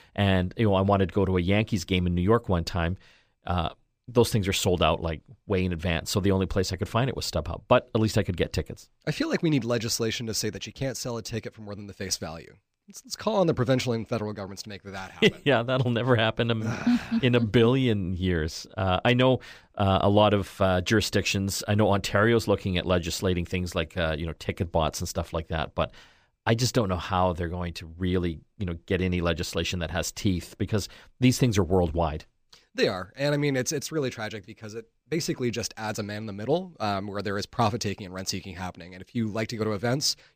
And, you know, I wanted to go to a Yankees game in New York one time. Uh, those things are sold out like way in advance. So the only place I could find it was StubHub, but at least I could get tickets. I feel like we need legislation to say that you can't sell a ticket for more than the face value. Let's call on the provincial and federal governments to make that happen. Yeah, that'll never happen in a billion years. Uh, I know uh, a lot of uh, jurisdictions. I know Ontario's looking at legislating things like uh, you know ticket bots and stuff like that. But I just don't know how they're going to really you know get any legislation that has teeth because these things are worldwide. They are, and I mean it's it's really tragic because it basically just adds a man in the middle um, where there is profit taking and rent seeking happening and if you like to go to events